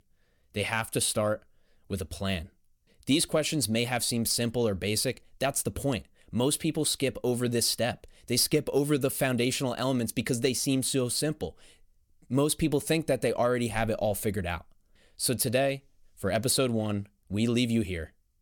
They have to start with a plan. These questions may have seemed simple or basic. That's the point. Most people skip over this step. They skip over the foundational elements because they seem so simple. Most people think that they already have it all figured out. So, today, for episode one, we leave you here